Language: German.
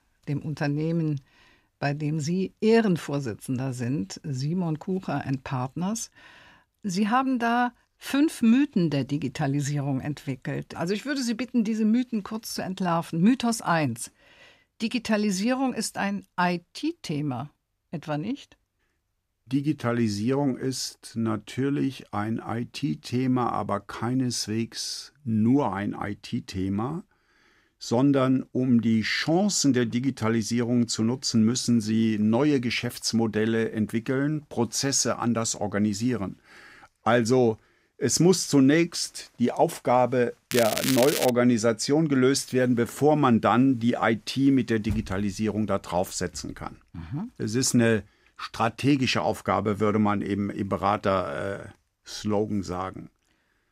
dem Unternehmen, bei dem Sie Ehrenvorsitzender sind, Simon Kucher Partners. Sie haben da... Fünf Mythen der Digitalisierung entwickelt. Also, ich würde Sie bitten, diese Mythen kurz zu entlarven. Mythos 1. Digitalisierung ist ein IT-Thema, etwa nicht? Digitalisierung ist natürlich ein IT-Thema, aber keineswegs nur ein IT-Thema, sondern um die Chancen der Digitalisierung zu nutzen, müssen Sie neue Geschäftsmodelle entwickeln, Prozesse anders organisieren. Also, es muss zunächst die Aufgabe der Neuorganisation gelöst werden, bevor man dann die IT mit der Digitalisierung da draufsetzen kann. Mhm. Es ist eine strategische Aufgabe, würde man eben im Berater Slogan sagen.